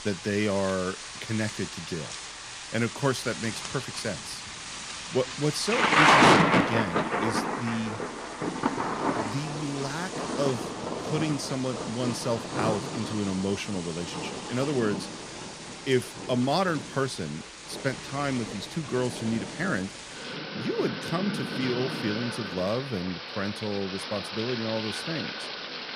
That they are connected to Dill, and of course that makes perfect sense. What What's so interesting again is the the lack of putting someone oneself out into an emotional relationship. In other words, if a modern person spent time with these two girls who need a parent, you would come to feel feelings of love and parental responsibility and all those things.